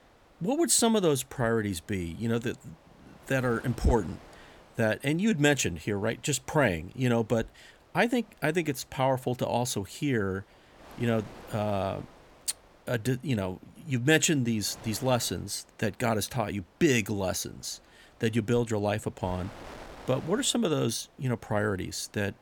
what would some of those priorities be? You know that. That are important. That and you'd mentioned here, right? Just praying, you know. But I think I think it's powerful to also hear, you know, uh, a, you know, you've mentioned these these lessons that God has taught you, big lessons that you build your life upon. But what are some of those, you know, priorities that